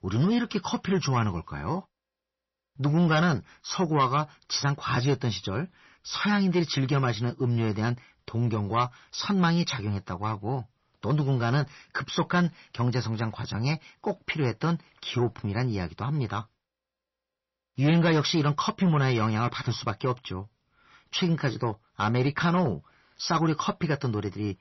우리는 왜 이렇게 커피를 좋아하는 걸까요? 누군가는 서구화가 지상 과제였던 시절 서양인들이 즐겨 마시는 음료에 대한 동경과 선망이 작용했다고 하고 또 누군가는 급속한 경제성장 과정에 꼭 필요했던 기호품이란 이야기도 합니다. 유행가 역시 이런 커피 문화의 영향을 받을 수 밖에 없죠. 최근까지도 아메리카노, 싸구리 커피 같은 노래들이